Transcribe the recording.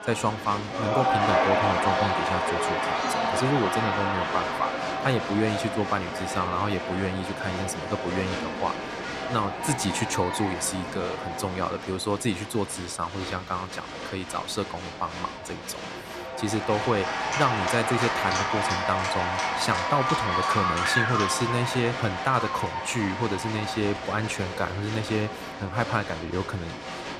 在双方能够平等沟通的状况底下做出调整，可是如果真的都没有办法，他也不愿意去做伴侣智商，然后也不愿意去看医生，什么都不愿意的话，那自己去求助也是一个很重要的。比如说自己去做智商，或者像刚刚讲的，可以找社工的帮忙这一种。其实都会让你在这些谈的过程当中想到不同的可能性，或者是那些很大的恐惧，或者是那些不安全感，或者是那些很害怕的感觉，有可能